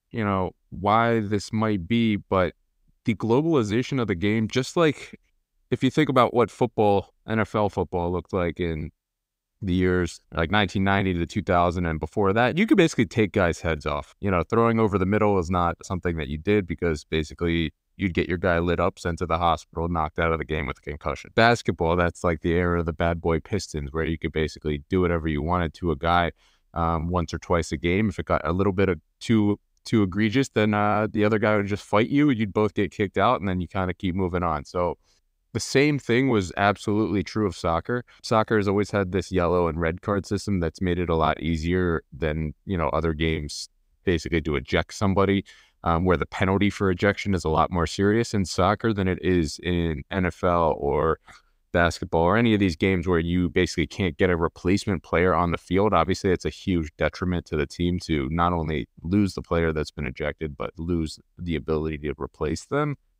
you know, why this might be, but the globalization of the game, just like if you think about what football, NFL football looked like in the years like 1990 to 2000 and before that, you could basically take guys' heads off. You know, throwing over the middle is not something that you did because basically. You'd get your guy lit up, sent to the hospital, knocked out of the game with a concussion. Basketball—that's like the era of the bad boy Pistons, where you could basically do whatever you wanted to a guy um, once or twice a game. If it got a little bit of too too egregious, then uh, the other guy would just fight you, and you'd both get kicked out, and then you kind of keep moving on. So the same thing was absolutely true of soccer. Soccer has always had this yellow and red card system that's made it a lot easier than you know other games, basically to eject somebody. Um, where the penalty for ejection is a lot more serious in soccer than it is in NFL or basketball or any of these games where you basically can't get a replacement player on the field. Obviously, it's a huge detriment to the team to not only lose the player that's been ejected, but lose the ability to replace them.